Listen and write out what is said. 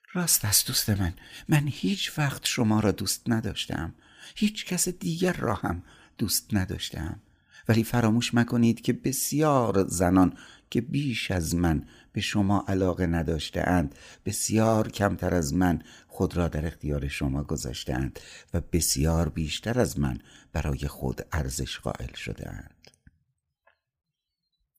راست است دوست من من هیچ وقت شما را دوست نداشتم هیچ کس دیگر را هم دوست نداشتم ولی فراموش مکنید که بسیار زنان که بیش از من به شما علاقه نداشته اند بسیار کمتر از من خود را در اختیار شما گذاشته اند و بسیار بیشتر از من برای خود ارزش قائل شده اند